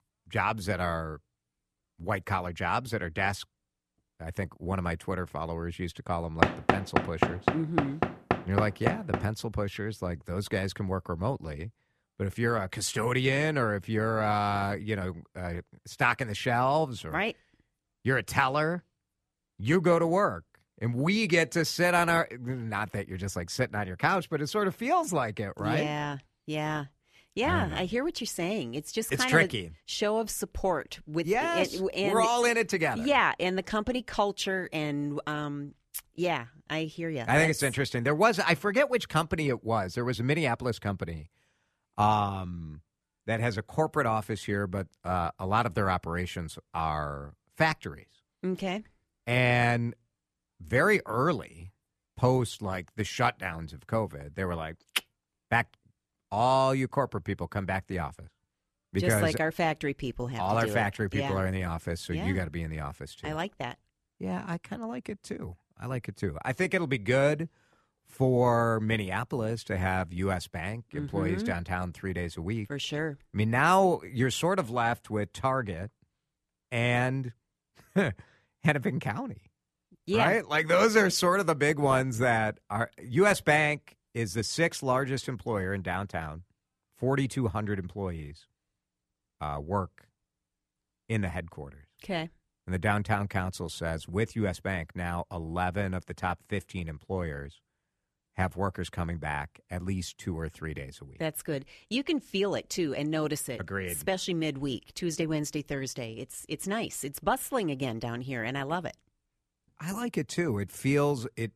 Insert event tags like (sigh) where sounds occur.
jobs that are white collar jobs that are desk I think one of my Twitter followers used to call them like the pencil pushers. Mhm. You're like, yeah, the pencil pushers like those guys can work remotely. But if you're a custodian or if you're, uh, you know, uh, stock in the shelves or right. you're a teller, you go to work and we get to sit on our, not that you're just like sitting on your couch, but it sort of feels like it, right? Yeah, yeah, yeah. Uh, I hear what you're saying. It's just it's kind tricky. Of a show of support with yes, and, and We're all in it together. Yeah, and the company culture. And um, yeah, I hear you. I That's, think it's interesting. There was, I forget which company it was, there was a Minneapolis company. Um that has a corporate office here, but uh, a lot of their operations are factories. Okay. And very early, post like the shutdowns of COVID, they were like back all you corporate people come back to the office. Because Just like our factory people have all to our do factory it. people yeah. are in the office, so yeah. you gotta be in the office too. I like that. Yeah, I kinda like it too. I like it too. I think it'll be good for minneapolis to have us bank employees mm-hmm. downtown three days a week for sure i mean now you're sort of left with target and (laughs) hennepin county yeah. right like those are sort of the big ones that are us bank is the sixth largest employer in downtown 4200 employees uh, work in the headquarters okay and the downtown council says with us bank now 11 of the top 15 employers have workers coming back at least two or three days a week. That's good. You can feel it too and notice it. Agreed. Especially midweek—Tuesday, Wednesday, Thursday—it's—it's it's nice. It's bustling again down here, and I love it. I like it too. It feels it.